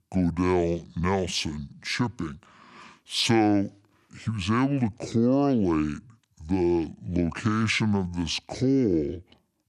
Godell Nelson Shipping. So he was able to correlate the location of this coal